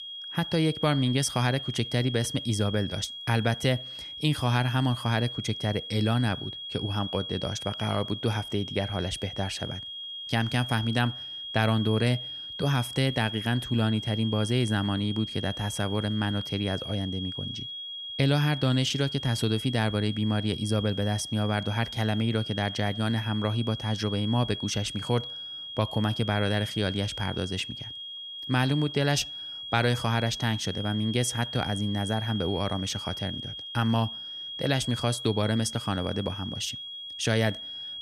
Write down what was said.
حتی یک بار مینگس خواهر کوچکتری به اسم ایزابل داشت البته این خواهر همان خواهر کوچکتر الا نبود که او هم قده داشت و قرار بود دو هفته دیگر حالش بهتر شود کم کم فهمیدم در آن دوره دو هفته دقیقا طولانی ترین بازه زمانی بود که در تصور منو تری از آینده می گنجید. الا هر دانشی را که تصادفی درباره بیماری ایزابل به دست می آورد و هر کلمه ای را که در جریان همراهی با تجربه ما به گوشش می خورد با کمک برادر خیالیش پردازش می کرد. معلوم بود دلش برای خواهرش تنگ شده و مینگس حتی از این نظر هم به او آرامش خاطر می داد. اما دلش می خواست دوباره مثل خانواده با هم باشیم. شاید